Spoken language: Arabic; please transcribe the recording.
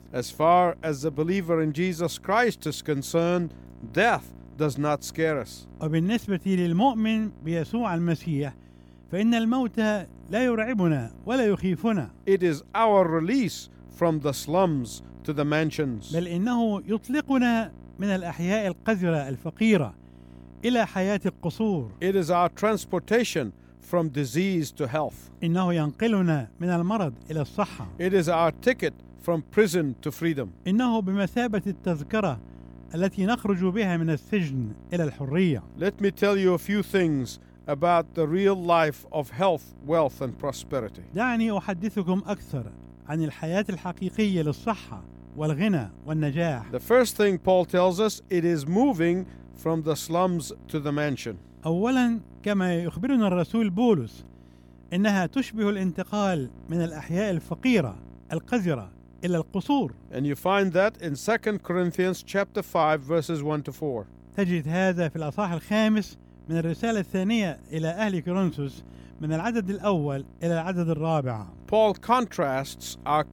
As far as the believer in Jesus Christ is concerned, death does not scare us. وبالنسبة للمؤمن بيسوع المسيح فإن الموت لا يرعبنا ولا يخيفنا. It is our release from the slums to the mansions. بل إنه يطلقنا من الأحياء القذرة الفقيرة إلى حياة القصور. It is our transportation From disease to health. It is our ticket from prison to freedom. Let me tell you a few things about the real life of health, wealth, and prosperity. The first thing Paul tells us it is moving from the slums to the mansion. أولاً. كما يخبرنا الرسول بولس انها تشبه الانتقال من الاحياء الفقيره القذره الى القصور and you find that in second corinthians chapter 5 verses 1 to 4 تجد هذا في الاصحاح الخامس من الرساله الثانيه الى اهل كورنثوس من العدد الاول الى العدد الرابع paul contrasts our